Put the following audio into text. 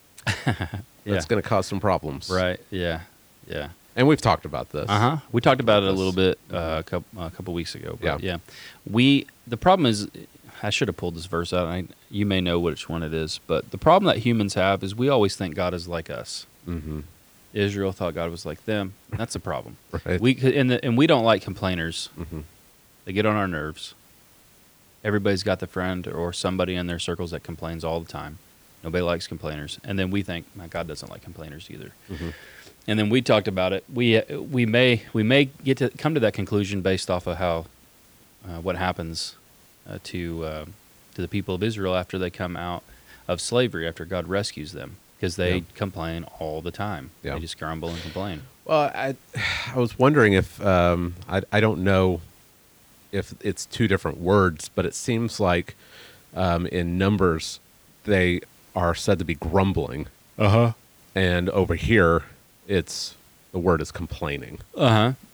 that's going to cause some problems. Right. Yeah. Yeah. And we've talked about this. Uh-huh. We, we talked, talked about, about it a little bit uh, a couple, uh, couple weeks ago. But, yeah, yeah. We, The problem is, I should have pulled this verse out. And I, you may know which one it is, but the problem that humans have is we always think God is like us. Mm-hmm. Israel thought God was like them. That's a the problem. right. We and, the, and we don't like complainers. Mm-hmm. They get on our nerves. Everybody's got the friend or somebody in their circles that complains all the time. Nobody likes complainers, and then we think, "My God doesn't like complainers either." Mm-hmm. And then we talked about it. We we may we may get to come to that conclusion based off of how uh, what happens uh, to uh, to the people of Israel after they come out of slavery after God rescues them because they yeah. complain all the time. Yeah. they just grumble and complain. Well, I I was wondering if um, I I don't know if it's two different words, but it seems like um, in Numbers they are said to be grumbling. Uh-huh. And over here it's the word is complaining. Uh-huh.